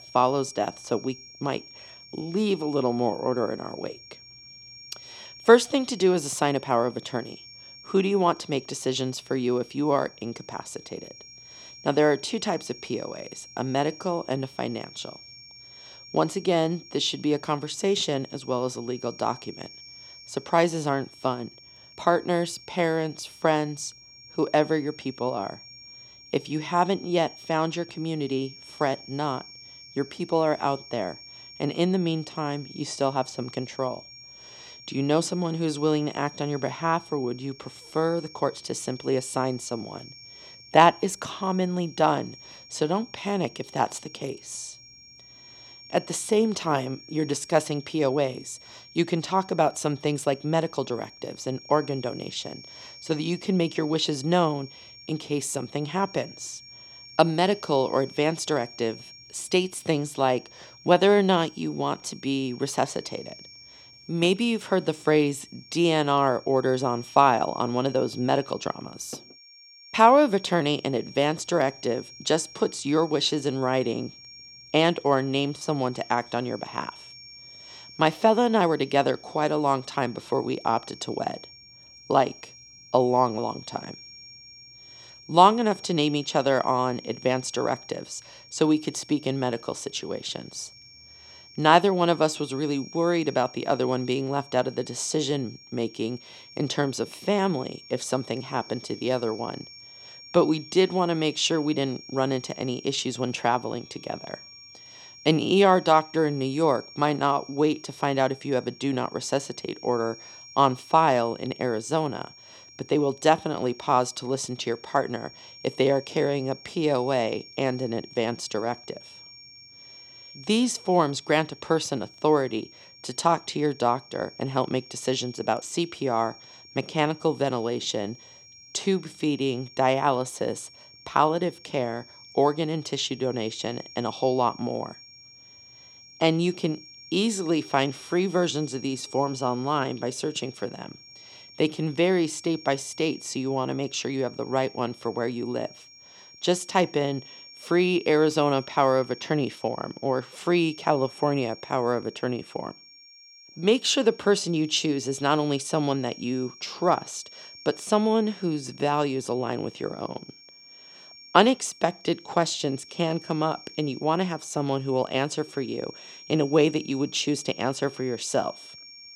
follows death so we might leave a little more order in our wake first thing to do is assign a power of attorney who do you want to make decisions for you if you are incapacitated now there are two types of poas a medical and a financial once again, this should be a conversation as well as a legal document. Surprises aren't fun. Partners, parents, friends, whoever your people are. If you haven't yet found your community, fret not. Your people are out there, and in the meantime, you still have some control. Do you know someone who is willing to act on your behalf, or would you prefer the courts to simply assign someone? That is commonly done, so don't panic if that's the case at the same time you're discussing poas you can talk about some things like medical directives and organ donation so that you can make your wishes known in case something happens a medical or advance directive states things like whether or not you want to be resuscitated maybe you've heard the phrase dnr orders on file on one of those medical dramas power of attorney and advance directive just puts your wishes in writing and or name someone to act on your behalf. My fella and I were together quite a long time before we opted to wed. Like, a long, long time. Long enough to name each other on advance directives so we could speak in medical situations. Neither one of us was really worried about the other one being left out of the decision making in terms of family if something happened to the other one. But we did wanna make sure we didn't run into any issues when traveling together. An ER doctor in New York might not wait to find out if you have a do not resuscitate order on file in Arizona, but they will definitely pause to listen to your partner if they are carrying a POA and an advance directive. These forms grant a person authority to talk to your doctor and help make decisions about CPR, mechanical ventilation, tube feeding, dialysis, palliative care, organ and tissue donation, and a whole lot more. And you can easily find free versions of these forms online by searching for them. They can vary state by state, so you want to make sure you have the right one for where you live. Just type in free Arizona power of attorney form or free California power of attorney form. Make sure the person you choose is not only someone that you trust, but someone whose values align with your own. Unexpected questions can come up, and you want to have someone who will answer for you in a way that you would choose to answer for yourself.